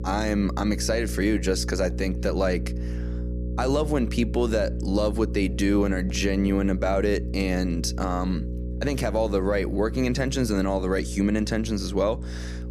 I'm I'm excited for you just because I think that like I love when people that love what they do and are genuine about it and um, I think have all the right working intentions and then all the right human intentions as well.